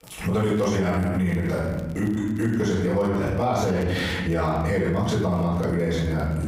Mutta nyt tosiaan niin, että y- ykköset ja voittajat pääsee ja heille maksetaan matka yleisen ja